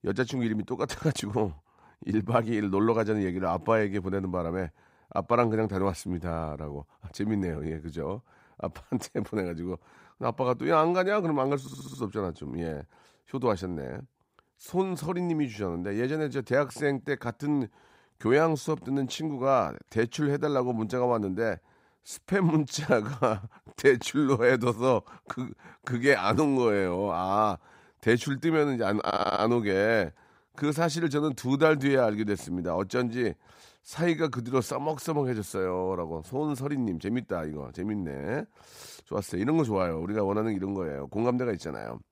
여자친구 이름이 똑같아가지고 일박이일 놀러 가자는 얘기를 아빠에게 보내는 바람에 아빠랑 그냥 다녀왔습니다라고 아, 재밌네요. 예, 그죠? 아빠한테 보내가지고 아빠가 또왜안 가냐? 그럼 안갈수도 없잖아. 좀예 효도하셨네. 손서리님이 주셨는데 예전에 저 대학생 때 같은 교양 수업 듣는 친구가 대출 해달라고 문자가 왔는데. 스팸 문자가 대출로 해둬서 그, 그게 안온 거예요. 아, 대출 뜨면 안 오게. 그 사실을 저는 두달 뒤에 알게 됐습니다. 어쩐지 사이가 그대로 써먹 써먹 해졌어요 라고. 손서리님, 재밌다, 이거. 재밌네. 좋았어요. 이런 거 좋아요. 우리가 원하는 이런 거예요. 공감대가 있잖아요.